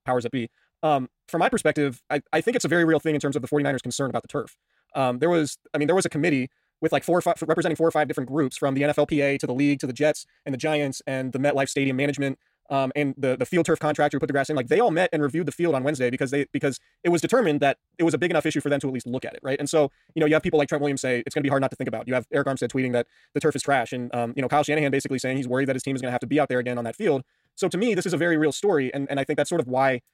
powers that be. Um, from my perspective, i I think it's a very real thing in terms of the 49ers concern about the turf. Um, there was I mean, there was a committee. With like four representing four or five different groups from the NFLPA to the league to the Jets and the Giants and the MetLife Stadium management um, and the the field turf contractor who put the grass in, like they all met and reviewed the field on Wednesday because they because it was determined that it was a big enough issue for them to at least look at it, right? And so, you know, you have people like Trent Williams say it's going to be hard not to think about. You have Eric Armstead tweeting that the turf is trash. And, um, you know, Kyle Shanahan basically saying he's worried that his team is going to have to be out there again on that field. So to me, this is a very real story. And and I think that's sort of why,